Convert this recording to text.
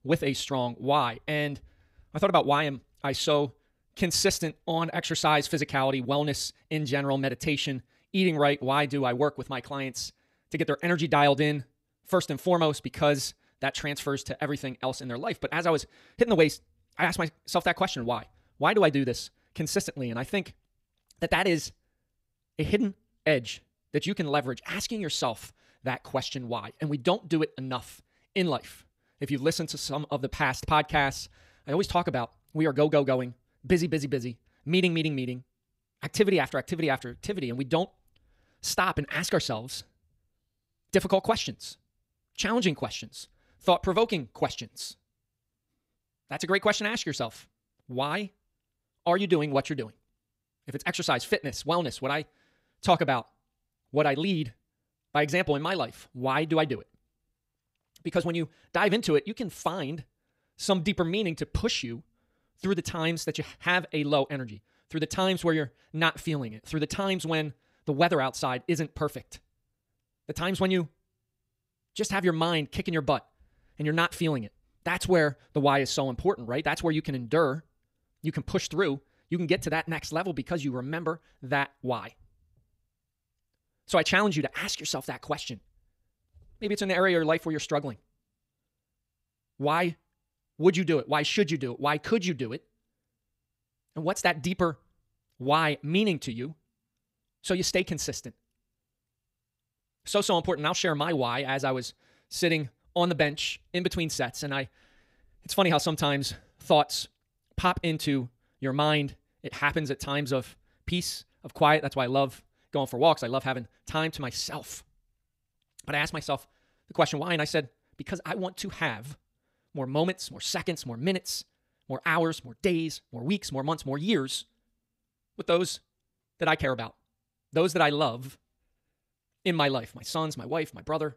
with a strong why and I thought about why am I so consistent on exercise physicality wellness in general meditation Eating right, why do I work with my clients to get their energy dialed in first and foremost? Because that transfers to everything else in their life. But as I was hitting the waist, I asked myself that question why? Why do I do this consistently? And I think that that is a hidden edge that you can leverage asking yourself that question why? And we don't do it enough. In life, if you've listened to some of the past podcasts, I always talk about we are go, go, going, busy, busy, busy, meeting, meeting, meeting, activity after activity after activity. And we don't stop and ask ourselves difficult questions, challenging questions, thought provoking questions. That's a great question to ask yourself. Why are you doing what you're doing? If it's exercise, fitness, wellness, what I talk about, what I lead by example in my life, why do I do it? Because when you dive into it, you can find some deeper meaning to push you through the times that you have a low energy, through the times where you're not feeling it, through the times when the weather outside isn't perfect. The times when you just have your mind kicking your butt and you're not feeling it, that's where the why is so important, right? That's where you can endure, you can push through, you can get to that next level because you remember that why. So I challenge you to ask yourself that question maybe it's an area of your life where you're struggling why would you do it why should you do it why could you do it and what's that deeper why meaning to you so you stay consistent so so important i'll share my why as i was sitting on the bench in between sets and i it's funny how sometimes Thoughts pop into your mind. It happens at times of peace, of quiet. That's why I love going for walks. I love having time to myself. But I asked myself the question, why? And I said, because I want to have more moments, more seconds, more minutes, more hours, more days, more weeks, more months, more years with those. That I care about, those that I love in my life my sons, my wife, my brother,